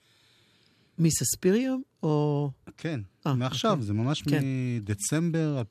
מיסה ספירי או... כן, מעכשיו, זה ממש מדצמבר